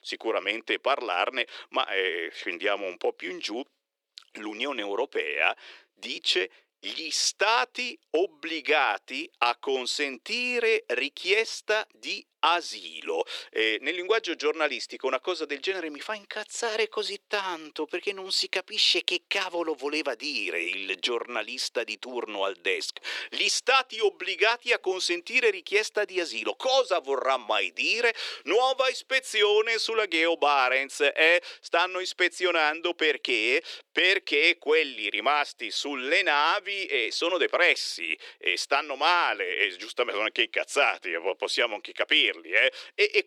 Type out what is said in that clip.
sicuramente parlarne, ma eh, scendiamo un po' più in giù, l'Unione Europea dice gli stati obbligati a consentire richiesta di Asilo. Eh, nel linguaggio giornalistico una cosa del genere mi fa incazzare così tanto perché non si capisce che cavolo voleva dire il giornalista di turno al desk. Gli stati obbligati a consentire richiesta di asilo cosa vorrà mai dire? Nuova ispezione sulla geo eh, Stanno ispezionando perché? Perché quelli rimasti sulle navi e sono depressi e stanno male e giustamente sono anche incazzati. Possiamo anche capire. Eh, e, e,